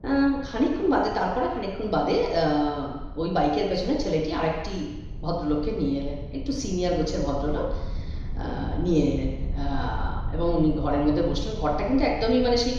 খানিকক্ষণ বাদে তারপরে খানিকক্ষণ বাদে ওই বাইকের পেছনে ছেলেটি আরেকটি ভদ্রলোককে নিয়ে এলেন একটু সিনিয়র গোছের ভদ্রলোক নিয়ে এলেন আহ এবং উনি ঘরের মধ্যে বসলেন ঘরটা কিন্তু একদমই মানে সেই